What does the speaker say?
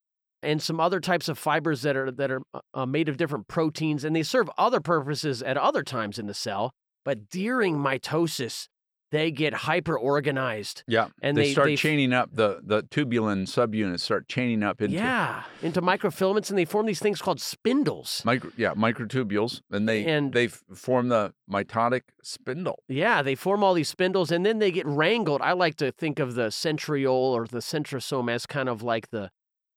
and some other types of fibers that are that are uh, made of different proteins, and they serve other purposes at other times in the cell, but during mitosis. They get hyper organized. Yeah, and they, they start they, chaining up the, the tubulin subunits. Start chaining up into yeah into microfilaments, and they form these things called spindles. Micro, yeah, microtubules, and they and, they form the mitotic spindle. Yeah, they form all these spindles, and then they get wrangled. I like to think of the centriole or the centrosome as kind of like the